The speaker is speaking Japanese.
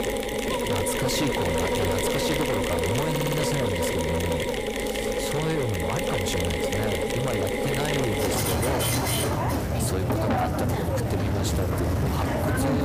、懐かしいコーナー、いや、懐かしいどころか思い出せないんですけれども、そういうのもありかもしれないですね。今やってないですけど、そういうことがあったので送ってみましたっていう、こう、発掘、